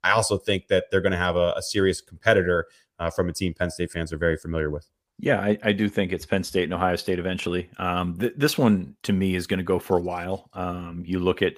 I also think that they're going to have a, a serious competitor uh, from a team Penn State fans are very familiar with. Yeah, I, I do think it's Penn State and Ohio State eventually. Um, th- this one to me is going to go for a while. Um, you look at